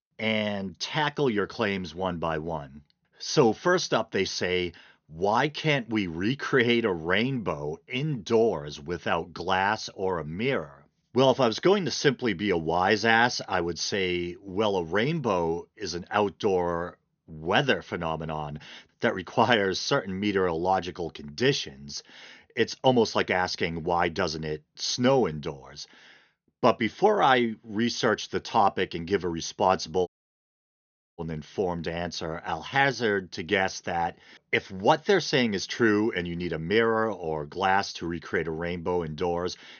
and tackle your claims one by one. So, first up, they say, why can't we recreate a rainbow indoors without glass or a mirror? Well, if I was going to simply be a wise ass, I would say, well, a rainbow is an outdoor weather phenomenon that requires certain meteorological conditions. It's almost like asking, why doesn't it snow indoors? But before I research the topic and give a responsible and informed answer, I'll hazard to guess that if what they're saying is true and you need a mirror or glass to recreate a rainbow indoors,